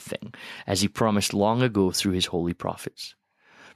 as he promised long ago through his holy prophets.